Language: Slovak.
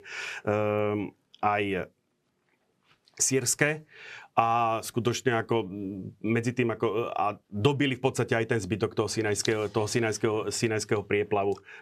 um, aj sírske. A skutočne ako medzi tým ako a dobili v podstate aj ten zbytok toho, Sinajskeho, toho Sinajskeho, Sinajského prieplavu.